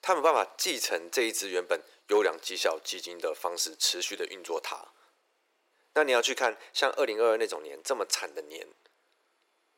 他没办法继承这一支原本优良绩效基金的方式持续的运作它。那你要去看像二零二二那种年这么惨的年。